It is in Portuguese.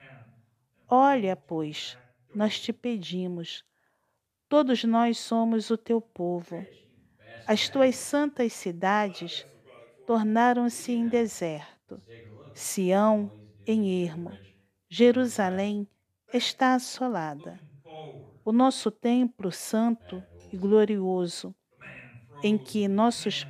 Olha, pois, nós te pedimos. Todos nós somos o teu povo, as tuas santas cidades tornaram-se em deserto, Sião em ermo, Jerusalém está assolada. O nosso templo santo e glorioso, em que nossos